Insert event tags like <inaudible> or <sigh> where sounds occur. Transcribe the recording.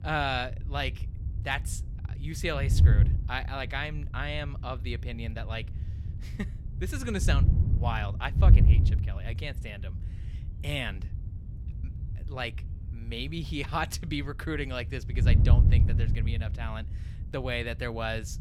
like that's. UCLA screwed. I like. I'm. I am of the opinion that like <laughs> this is going to sound wild. I fucking hate Chip Kelly. I can't stand him. And m- like maybe he ought to be recruiting like this because I don't think that there's going to be enough talent the way that there was